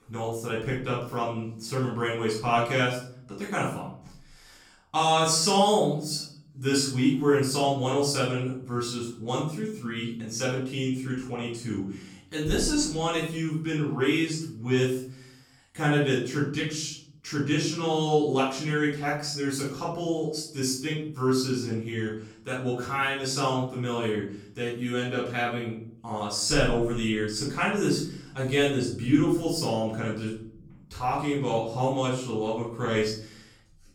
notes that I picked up from Sermon Brainwaves podcast, but they're kind of fun. Uh, Psalms this week we're in Psalm 107 verses one through three and 17 through 22, and this is one if you've been raised with kind of the tradition traditional lectionary text. There's a couple distinct verses in here that will kind of sound familiar that you end up having. Uh, said over the years. So, kind of this, again, this beautiful psalm, kind of just talking about how much the love of Christ